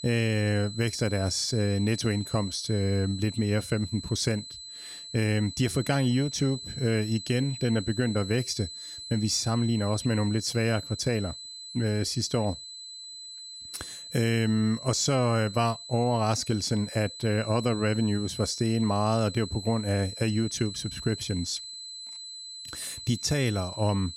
øh, vækster deres øh, nettoindkomst øh, lidt mere 15%. Øh, de har fået gang i YouTube øh, igen, den er begyndt at vækste, men vi sammenligner også med nogle lidt sværere kvartaler øh, sidste år. Um, og så var overraskelsen, at uh, Other Revenues var steget meget, og det var på grund af, af YouTube-subscriptions. De, uh,